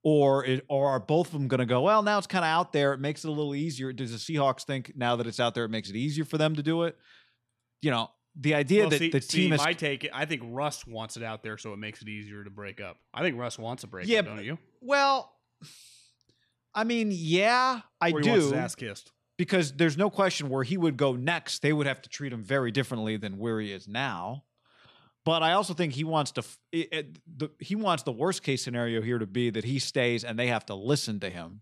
or it, or are both of them going to go? Well, now it's kind of out there. It makes it a little easier. Does the Seahawks think now that it's out there, it makes it easier for them to do it? You know, the idea well, that see, the team. I take it. I think Russ wants it out there, so it makes it easier to break up. I think Russ wants a break. Yeah, up, don't but, you? Well. I mean, yeah, I or he do. Wants ask his- because there's no question where he would go next. They would have to treat him very differently than where he is now. But I also think he wants to. It, it, the, he wants the worst case scenario here to be that he stays and they have to listen to him,